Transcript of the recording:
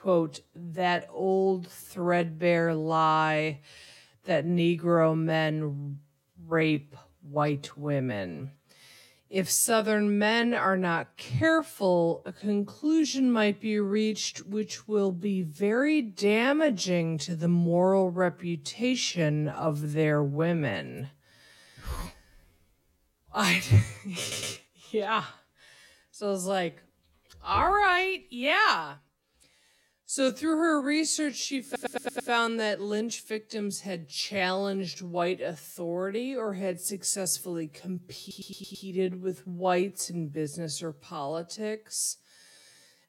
that old threadbare lie that Negro men rape white women. If Southern men are not careful, a conclusion might be reached which will be very damaging to the moral reputation of their women. I, yeah. So I was like, all right, yeah. So, through her research, she found that lynch victims had challenged white authority or had successfully competed with whites in business or politics.